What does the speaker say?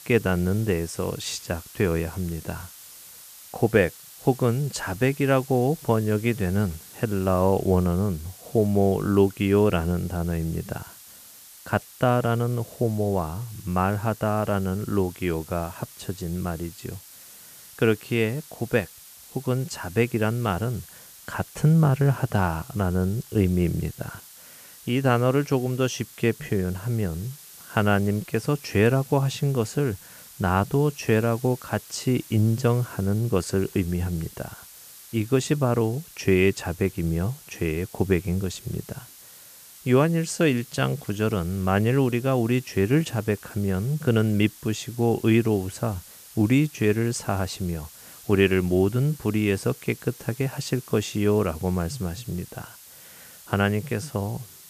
데에서 시작되어야 합니다. 고백 혹은 자백이라고 번역이 되는 헬라어 원어는 호모로기오라는 단어입니다. 같다라는 호모와 말하다라는 로기오가 합쳐진 말이지요. 그렇기에 고백 혹은 자백이란 말은 같은 말을 하다라는 의미입니다. 이 단어를 조금 더 쉽게 표현하면. 하나님께서 죄라고 하신 것을 나도 죄라고 같이 인정하는 것을 의미합니다. 이것이 바로 죄의 자백이며 죄의 고백인 것입니다. 요한일서 1장 9절은 만일 우리가 우리 죄를 자백하면 그는 믿으시고 의로우사 우리 죄를 사하시며 우리를 모든 불의에서 깨끗하게 하실 것이요라고 말씀하십니다. 하나님께서